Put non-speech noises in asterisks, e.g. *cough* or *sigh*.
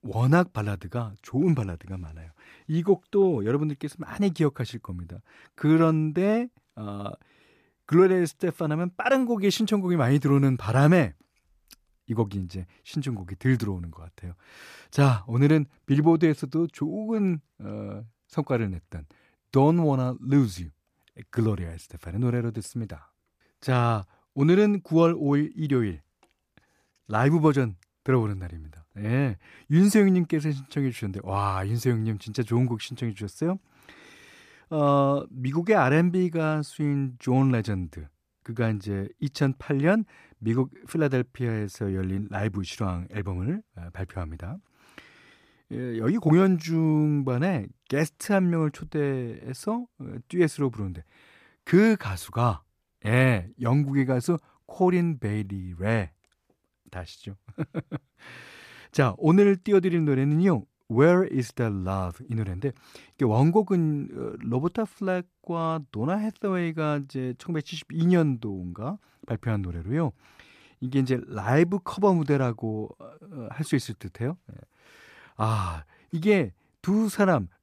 워낙 발라드가 좋은 발라드가 많아요. 이 곡도 여러분들께서 많이 기억하실 겁니다. 그런데 글로리아 어, 스테판 하면 빠른 곡에 신청곡이 많이 들어오는 바람에 이 곡이 이제 신청곡이 덜 들어오는 것 같아요. 자 오늘은 빌보드에서도 좋은 어, 성과를 냈던 Don't wanna lose you, Gloria e s t e f a 노래로 듣습니다. 자, 오늘은 9월 5일 일요일 라이브 버전 들어보는 날입니다. 예. 윤세영님께서 신청해주셨는데, 와, 윤세영님 진짜 좋은 곡 신청해주셨어요. 어, 미국의 R&B 가수인 존 레전드 그가 이제 2008년 미국 필라델피아에서 열린 라이브 실황 앨범을 발표합니다. 예, 여기 공연 중반에 게스트 한 명을 초대해서 듀엣으로 부르는데, 그 가수가, 에, 예, 영국에 가서 코린 베일리 레. 다시죠. *laughs* 자, 오늘 띄워드리 노래는요, Where is the Love? 이 노래인데, 이게 원곡은 로버타 플렉과 도나 헤스웨이가 이제 1972년도인가 발표한 노래로요. 이게 이제 라이브 커버 무대라고 할수 있을 듯 해요. 아, 이게 두 사람